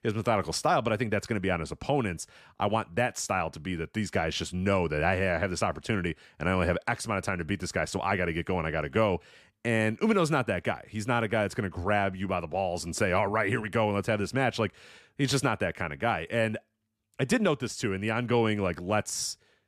his methodical style, but I think that's going to be on his opponents. I want that style to be that these guys just know that I have this opportunity and I only have X amount of time to beat this guy. So I got to get going, I got to go. And Umino's not that guy. He's not a guy that's going to grab you by the balls and say, all right, here we go and let's have this match. Like, he's just not that kind of guy. And I did note this too in the ongoing, like, let's